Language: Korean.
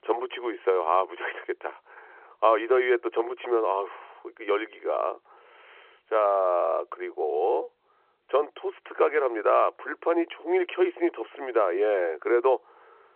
전 부치고 있어요. 아 무지하게 좋겠다. 아이 더위에 또전 부치면 아휴 그 열기가 자 그리고 전 토스트 가게랍니다. 불판이 종일 켜있으니 덥습니다. 예 그래도